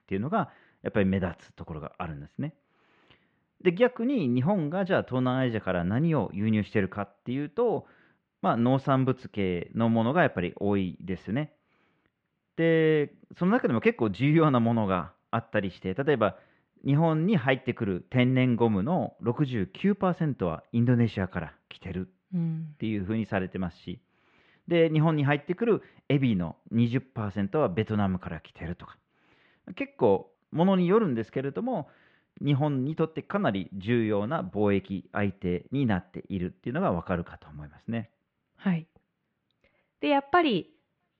ていうのがやっぱり目立つところがあるんですねで逆に日本がじゃあ東南アジアから何を輸入してるかっていうと、まあ、農産物系のものもがやっぱり多いですねでその中でも結構重要なものがあったりして例えば日本に入ってくる天然ゴムの69%はインドネシアから来てるっていうふうにされてますし、うん、で日本に入ってくるエビの20%はベトナムから来てるとか結構ものによるんですけれども日本にとってかなり重要な貿易相手になっているっていうのがわかるかと思いますねはいでやっぱり